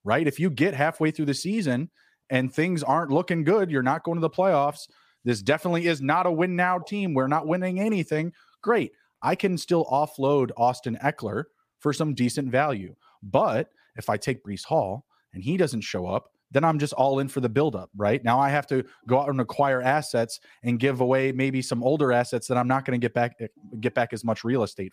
right? If you get halfway through the season and things aren't looking good, you're not going to the playoffs. This definitely is not a win now team. We're not winning anything. Great. I can still offload Austin Eckler for some decent value. But if I take Brees Hall and he doesn't show up. Then I'm just all in for the buildup, right? Now I have to go out and acquire assets and give away maybe some older assets that I'm not going to get back get back as much real